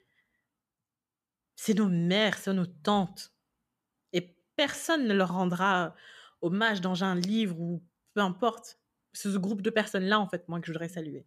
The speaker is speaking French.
C'est nos mères, c'est nos tantes. Et personne ne leur rendra hommage dans un livre ou peu importe. C'est ce groupe de personnes-là, en fait, moi, que je voudrais saluer.